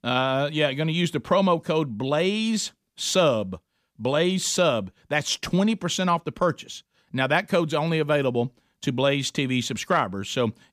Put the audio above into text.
you're going to use the promo code blaze sub blaze sub that's 20% off the purchase now that code's only available to Blaze TV subscribers, so